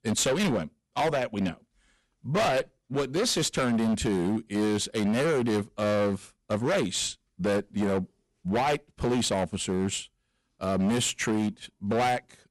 And so anyway, all that we know. But, what this has turned into is a narrative of of race that you know, white police officers uh, mistreat black